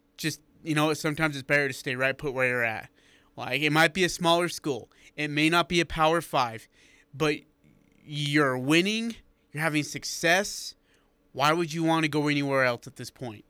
just, you know, sometimes it's better to stay right, put where you're at. Like, it might be a smaller school, it may not be a power five, but you're winning, you're having success. Why would you want to go anywhere else at this point?